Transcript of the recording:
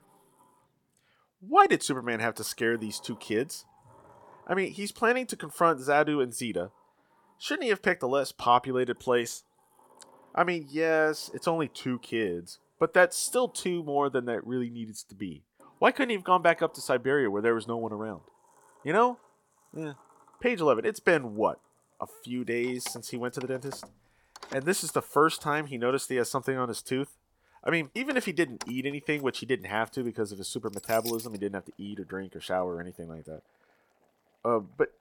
why did superman have to scare these two kids i mean he's planning to confront zadu and zeta shouldn't he have picked a less populated place i mean yes it's only two kids but that's still two more than that really needs to be why couldn't he have gone back up to siberia where there was no one around you know. yeah page 11 it's been what a few days since he went to the dentist and this is the first time he noticed he has something on his tooth. I mean, even if he didn't eat anything, which he didn't have to because of his super metabolism, he didn't have to eat or drink or shower or anything like that. Uh, but